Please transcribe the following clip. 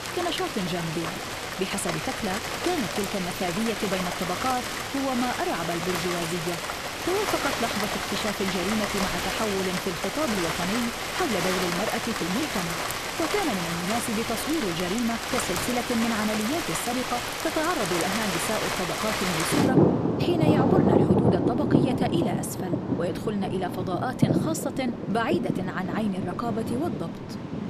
كنشاط جانبي بحسب تكلا كانت تلك النفاذية بين الطبقات هو ما أرعب البرجوازية توافقت لحظة اكتشاف الجريمة مع تحول في الخطاب الوطني حول دور المرأة في المجتمع وكان من المناسب تصوير الجريمة كسلسلة من عمليات السرقة تتعرض لها نساء الطبقات الميسورة حين يعبرن الحدود الطبقيه الى اسفل ويدخلن الى فضاءات خاصه بعيده عن عين الرقابه والضبط